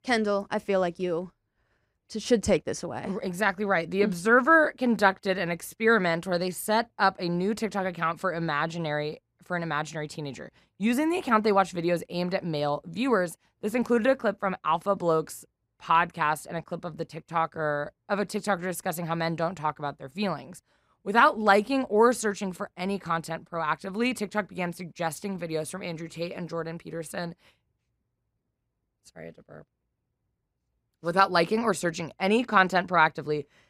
Kendall, I feel like you should take this away. Exactly right. The Observer mm-hmm. conducted an experiment where they set up a new TikTok account for imaginary. For an imaginary teenager. Using the account, they watched videos aimed at male viewers. This included a clip from Alpha Blokes podcast and a clip of the TikToker, of a TikToker discussing how men don't talk about their feelings. Without liking or searching for any content proactively, TikTok began suggesting videos from Andrew Tate and Jordan Peterson. Sorry, I to Without liking or searching any content proactively,